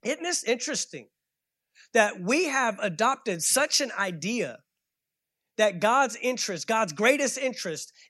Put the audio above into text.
Isn't this interesting that we have adopted such an idea? That God's interest, God's greatest interest,